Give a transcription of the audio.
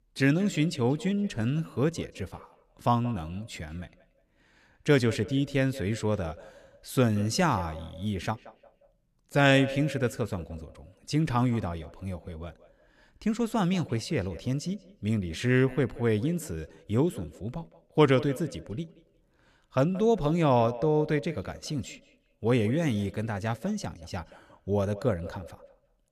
只能寻求君臣和解之法，方能全美。这就是第一天随说的“损下以益上”。在平时的测算工作中，经常遇到有朋友会问：“听说算命会泄露天机，命理师会不会因此有损福报，或者对自己不利？”很多朋友都对这个感兴趣，我也愿意跟大家分享一下我的个人看法。